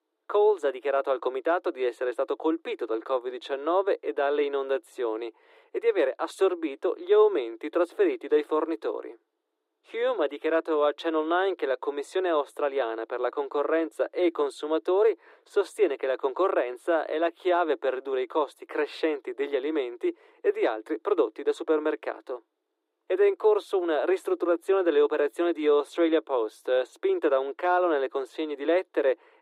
Coles ha dichiarato al comitato di essere stato colpito dal Covid-19 e dalle inondazioni e di avere assorbito gli aumenti trasferiti dai fornitori. Hume ha dichiarato a Channel 9 che la Commissione australiana per la concorrenza e i consumatori sostiene che la concorrenza è la chiave per ridurre i costi crescenti degli alimenti e di altri prodotti da supermercato. Ed è in corso una ristrutturazione delle operazioni di Australia Post, spinta da un calo nelle consegne di lettere